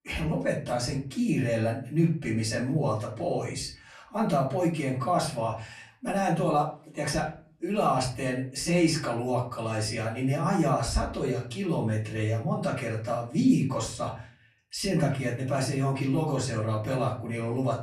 lopettaa sen kiireellä nyppimisen muualta pois, antaa poikien kasvaa. Mä näen tuolla, tiedätkö yläasteen seiskaluokkalaisia, niin ne ajaa satoja kilometrejä monta kertaa viikossa sen takia, että ne pääsee johonkin logoseuraan pelaa, kun niillä on